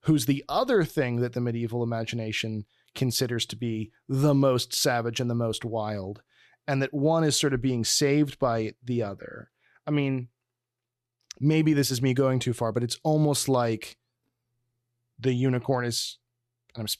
who's the other thing that the medieval imagination considers to be the most savage and the most wild, and that one is sort of being saved by the other. I mean Maybe this is me going too far, but it's almost like the unicorn is. I'm